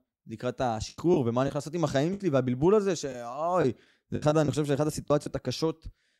לקראת השחרור, ומה אני יכול לעשות עם החיים שלי, והבלבול הזה, שאוי, זה אחד, אני חושב שאחת הסיטואציות הקשות